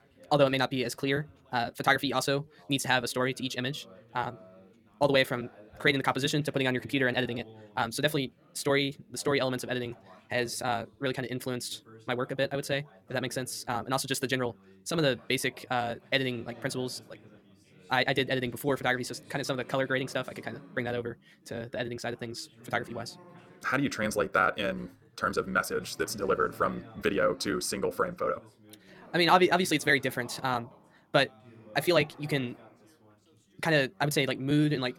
although it may not be as clear uh, photography also needs to have a story to each image um, all the way from creating the composition to putting on your computer and editing it um, so definitely story the story elements of editing has uh, really kind of influenced my work a bit I would say if that makes sense um, and also just the general some of the basic uh, editing like principles like, I, I did editing before photography, so kind of some of the color grading stuff, I could kind of bring that over to the editing side of things, photography wise. How do you translate that in terms of message that's delivered from video to single frame photo? I mean, obviously, it's very different, um, but I feel like you can kind of i would say like mood and like